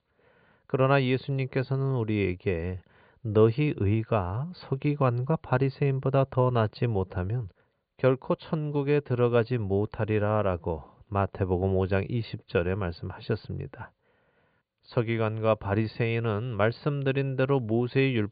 그러나 예수님께서는 우리에게 너희 의가 서기관과 바리새인보다 더 낫지 못하면 결코 천국에 들어가지 못하리라라고 마태복음 5장 20절에 말씀하셨습니다. 서기관과 바리새인은 말씀드린 대로 모세의